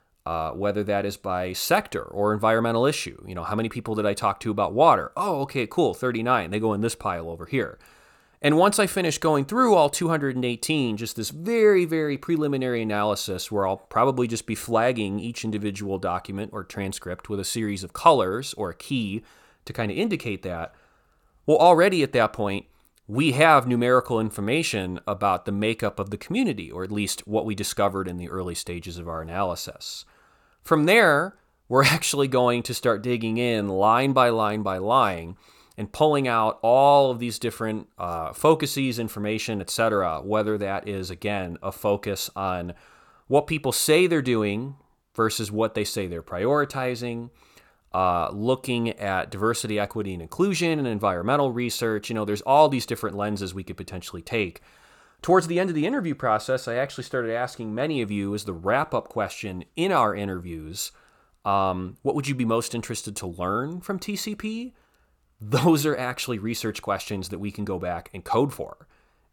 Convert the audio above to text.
Uh, whether that is by sector or environmental issue. You know, how many people did I talk to about water? Oh, okay, cool, 39. They go in this pile over here. And once I finish going through all 218, just this very, very preliminary analysis where I'll probably just be flagging each individual document or transcript with a series of colors or a key to kind of indicate that. Well, already at that point, we have numerical information about the makeup of the community, or at least what we discovered in the early stages of our analysis. From there, we're actually going to start digging in line by line by line and pulling out all of these different uh, focuses, information, et cetera. Whether that is, again, a focus on what people say they're doing versus what they say they're prioritizing, uh, looking at diversity, equity, and inclusion and in environmental research. You know, there's all these different lenses we could potentially take. Towards the end of the interview process, I actually started asking many of you as the wrap up question in our interviews um, what would you be most interested to learn from TCP? Those are actually research questions that we can go back and code for